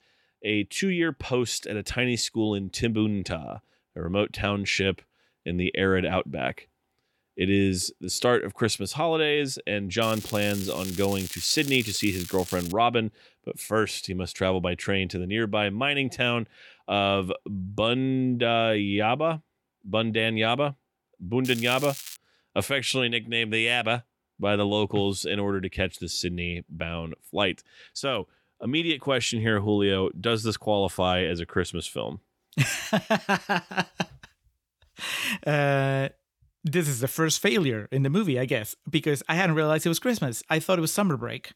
a two year post at a tiny school in Timbunta, a remote township in the arid outback. It is the start of Christmas holidays, and John plans on going to Sydney to see his girlfriend Robin, but first he must travel by train to the nearby mining town of Bundayaba, Bundanyaba, Yaba? affectionately nicknamed the Yaba by the locals in order to catch the Sydney bound flight. So, Immediate question here, Julio. Does this qualify as a Christmas film? uh, this is the first failure in the movie, I guess, because I hadn't realized it was Christmas. I thought it was summer break